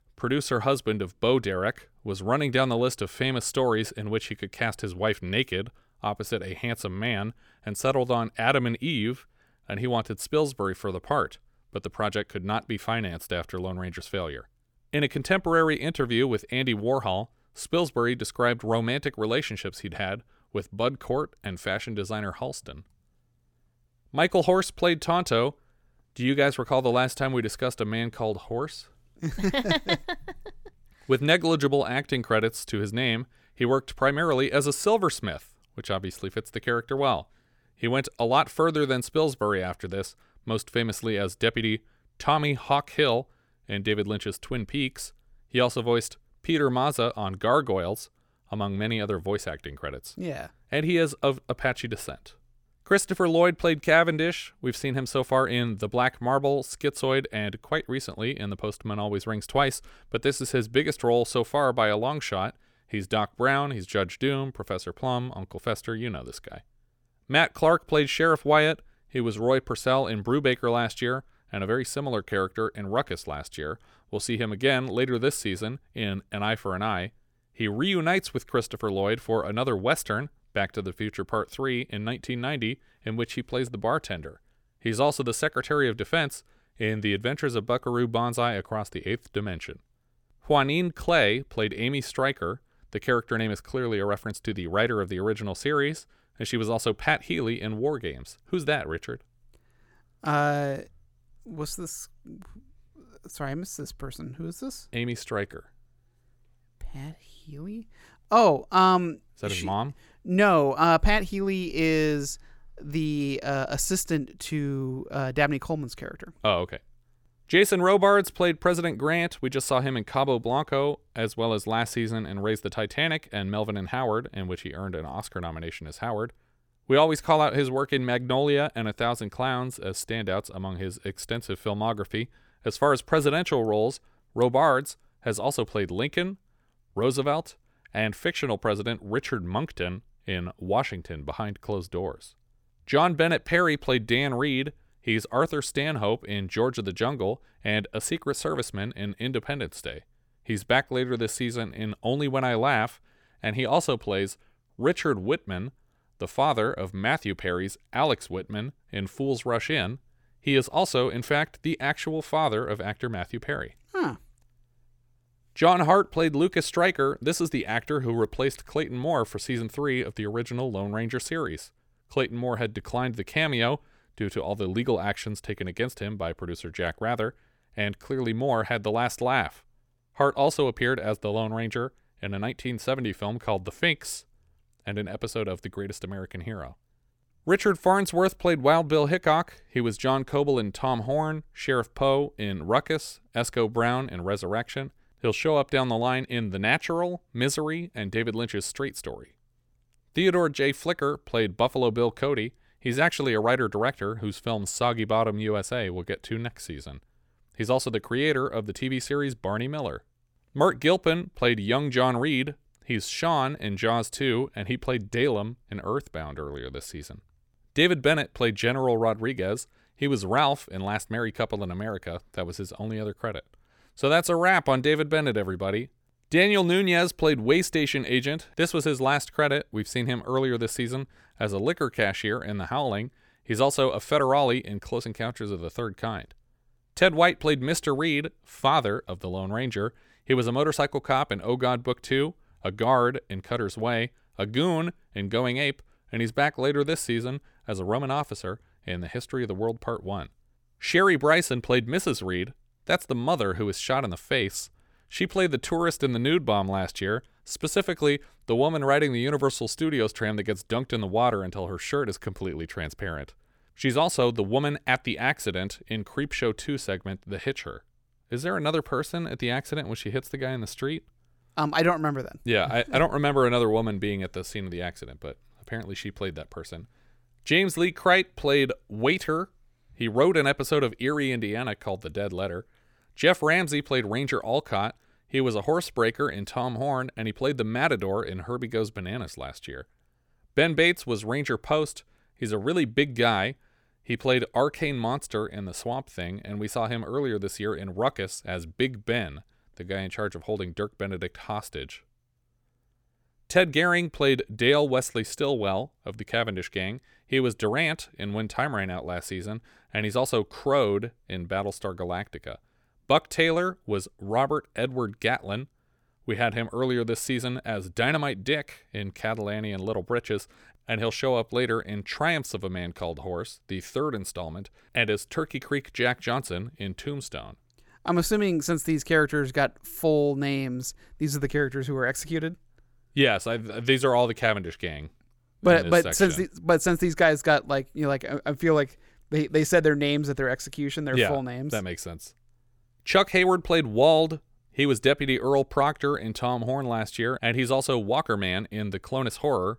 producer husband of Bo Derrick, was running down the list of famous stories in which he could cast his wife naked opposite a handsome man and settled on Adam and Eve, and he wanted Spillsbury for the part, but the project could not be financed after Lone Ranger's failure. In a contemporary interview with Andy Warhol, Spilsbury described romantic relationships he'd had with Bud Cort and fashion designer Halston. Michael Horse played Tonto. Do you guys recall the last time we discussed a man called Horse? with negligible acting credits to his name, he worked primarily as a silversmith, which obviously fits the character well. He went a lot further than Spilsbury after this, most famously as Deputy Tommy Hawk Hill and David Lynch's Twin Peaks. He also voiced Peter Mazza on Gargoyles, among many other voice acting credits. Yeah. And he is of Apache descent. Christopher Lloyd played Cavendish. We've seen him so far in The Black Marble, Schizoid, and quite recently in The Postman Always Rings twice, but this is his biggest role so far by a long shot. He's Doc Brown, he's Judge Doom, Professor Plum, Uncle Fester, you know this guy. Matt Clark played Sheriff Wyatt, he was Roy Purcell in Brew last year. And a very similar character in Ruckus last year. We'll see him again later this season in An Eye for an Eye. He reunites with Christopher Lloyd for another Western, Back to the Future Part 3, in 1990, in which he plays the bartender. He's also the Secretary of Defense in The Adventures of Buckaroo Bonsai Across the Eighth Dimension. Juanine Clay played Amy Stryker. The character name is clearly a reference to the writer of the original series, and she was also Pat Healy in War Games. Who's that, Richard? Uh what's this sorry i missed this person who is this amy striker pat healy oh um is that she, his mom no uh pat healy is the uh, assistant to uh dabney coleman's character oh okay jason robards played president grant we just saw him in cabo blanco as well as last season and raised the titanic and melvin and howard in which he earned an oscar nomination as howard we always call out his work in magnolia and a thousand clowns as standouts among his extensive filmography as far as presidential roles, robards has also played lincoln, roosevelt, and fictional president richard monckton in "washington behind closed doors." john bennett perry played dan reed, he's arthur stanhope in "georgia the jungle," and a secret serviceman in "independence day." he's back later this season in "only when i laugh," and he also plays richard whitman. The father of Matthew Perry's Alex Whitman in *Fools Rush In*, he is also, in fact, the actual father of actor Matthew Perry. Huh. John Hart played Lucas Stryker. This is the actor who replaced Clayton Moore for season three of the original Lone Ranger series. Clayton Moore had declined the cameo due to all the legal actions taken against him by producer Jack Rather, and clearly Moore had the last laugh. Hart also appeared as the Lone Ranger in a 1970 film called *The Finks* and an episode of The Greatest American Hero. Richard Farnsworth played Wild Bill Hickok. He was John Coble in Tom Horn, Sheriff Poe in Ruckus, Esco Brown in Resurrection. He'll show up down the line in The Natural, Misery, and David Lynch's Straight Story. Theodore J. Flicker played Buffalo Bill Cody. He's actually a writer-director whose film Soggy Bottom USA will get to next season. He's also the creator of the TV series Barney Miller. Mert Gilpin played young John Reed, He's Sean in Jaws 2, and he played Dalem in Earthbound earlier this season. David Bennett played General Rodriguez. He was Ralph in Last Married Couple in America. That was his only other credit. So that's a wrap on David Bennett, everybody. Daniel Nunez played Waystation Agent. This was his last credit. We've seen him earlier this season as a liquor cashier in The Howling. He's also a Federale in Close Encounters of the Third Kind. Ted White played Mr. Reed, father of the Lone Ranger. He was a motorcycle cop in Oh God Book 2 a guard in Cutter's Way, a goon in Going Ape, and he's back later this season as a Roman officer in The History of the World Part One. Sherry Bryson played Mrs. Reed. That's the mother who was shot in the face. She played the tourist in the nude bomb last year, specifically the woman riding the Universal Studios tram that gets dunked in the water until her shirt is completely transparent. She's also the woman at the accident in Creepshow 2 segment The Hitcher. Is there another person at the accident when she hits the guy in the street? Um, I don't remember that. Yeah, I, I don't remember another woman being at the scene of the accident, but apparently she played that person. James Lee Crite played waiter. He wrote an episode of Eerie Indiana, called "The Dead Letter." Jeff Ramsey played Ranger Alcott. He was a horse breaker in Tom Horn, and he played the Matador in Herbie Goes Bananas last year. Ben Bates was Ranger Post. He's a really big guy. He played arcane monster in The Swamp Thing, and we saw him earlier this year in Ruckus as Big Ben the guy in charge of holding Dirk Benedict hostage. Ted Gehring played Dale Wesley Stilwell of the Cavendish gang. He was Durant in When Time Ran Out last season, and he's also Crowed in Battlestar Galactica. Buck Taylor was Robert Edward Gatlin. We had him earlier this season as Dynamite Dick in Catalani and Little Britches, and he'll show up later in Triumphs of a Man Called Horse, the third installment, and as Turkey Creek Jack Johnson in Tombstone i'm assuming since these characters got full names these are the characters who were executed yes I've, these are all the cavendish gang but but since, these, but since these guys got like you know like i feel like they, they said their names at their execution their yeah, full names that makes sense chuck hayward played wald he was deputy earl proctor in tom horn last year and he's also walker man in the clonus horror